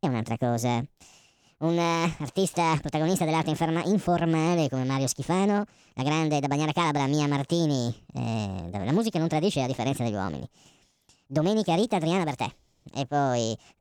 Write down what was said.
è un'altra cosa. Un artista protagonista dell'arte inferma- informale come Mario Schifano, la grande da Bagnara Calabra, Mia Martini, eh, la musica non tradisce la differenza degli uomini. Domenica Rita Adriana Bertè. E poi